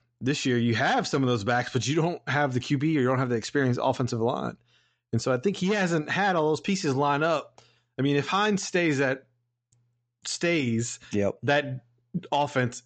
this year you have some of those backs, but you don't have the QB or you don't have the experience offensive line. And so I think he hasn't had all those pieces line up. I mean, if Hines stays at Stays. Yep. That offense